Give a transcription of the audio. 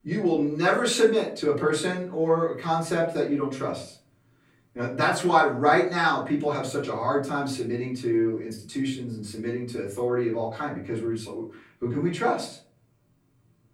you will never submit to a person or a concept that you don't trust. You know, that's why right now people have such a hard time submitting to institutions and submitting to authority of all kinds because we're just, who can we trust?